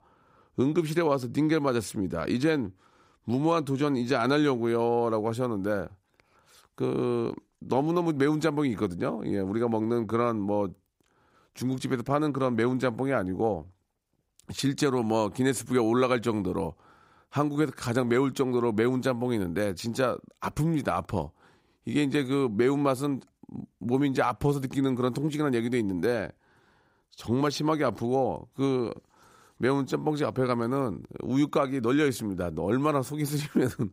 응급실에 와서 딩겔 맞았습니다. 이젠 무모한 도전 이제 안 하려고요라고 하셨는데 그 너무너무 매운 짬뽕이 있거든요. 예, 우리가 먹는 그런 뭐 중국집에서 파는 그런 매운 짬뽕이 아니고 실제로 뭐 기네스북에 올라갈 정도로 한국에서 가장 매울 정도로 매운 짬뽕이 있는데, 진짜 아픕니다, 아파. 이게 이제 그 매운맛은 몸이 이제 아파서 느끼는 그런 통증이라는 얘기도 있는데, 정말 심하게 아프고, 그 매운 짬뽕집 앞에 가면은 우유각이 널려 있습니다. 얼마나 속이 쓰시면